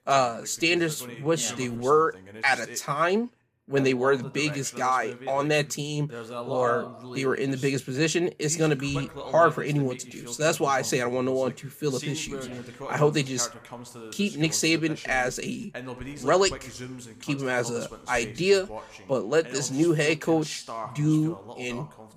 uh, standards, which they were at a time when they were the biggest guy on that team or they were in the biggest position, it's gonna be hard for anyone to do. So that's why I say I want no one to fill up his shoes. I hope they just. Keep Nick Saban as a relic, keep him as an idea, but let this new head coach do and